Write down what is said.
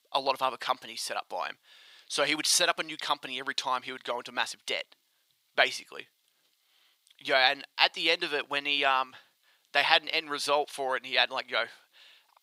a lot of other companies set up by him, so he would set up a new company every time he would go into massive debt, basically. Yeah, and at the end of it, when he um, they had an end result for it, and he had like yo.